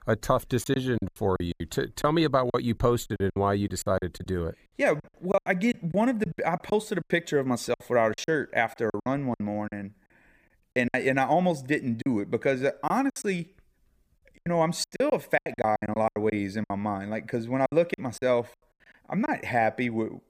a tough decision for you. T- tell me about what you posted and why you decided to do it. Yeah, well, I get one of the I posted a picture of myself without a shirt after a run one morning. And I and I almost didn't do it because honestly, you know, I'm still a fat guy in a lot of ways in my mind. Like cuz when I look at myself, I'm not happy with,